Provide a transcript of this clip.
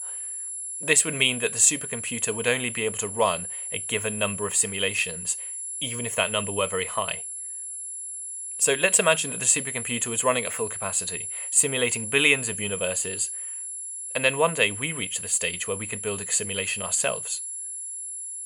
This would mean that the supercomputer would only be able to run a given number of simulations, even if that number were very high. So, let's imagine that the supercomputer was running at full capacity, simulating billions of universes. And then one day we reach the stage where we could build a simulation ourselves.